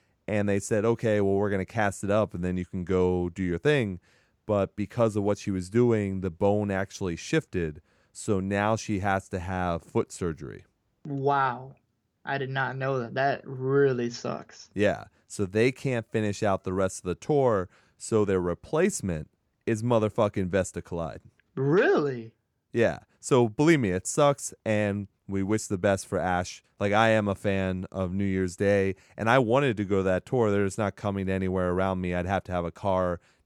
And they said, okay, well, we're going to cast it up and then you can go do your thing. But because of what she was doing, the bone actually shifted. So now she has to have foot surgery. Wow. I did not know that. That really sucks. Yeah. So they can't finish out the rest of the tour. So their replacement is motherfucking Vesta Collide. Really? Yeah. So believe me, it sucks. And we wish the best for ash. like i am a fan of new year's day and i wanted to go to that tour. there's not coming anywhere around me. i'd have to have a car